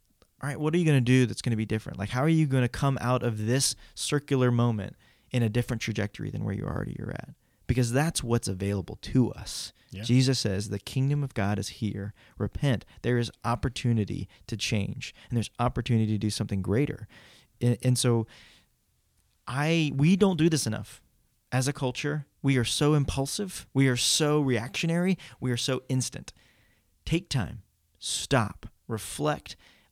all right, what are you going to do that's going to be different? Like, how are you going to come out of this circular moment in a different trajectory than where you already are you're at? because that's what's available to us. Yeah. Jesus says, the kingdom of God is here. Repent. There is opportunity to change. And there's opportunity to do something greater. And, and so I we don't do this enough as a culture. We are so impulsive. We are so reactionary. We are so instant. Take time. Stop. Reflect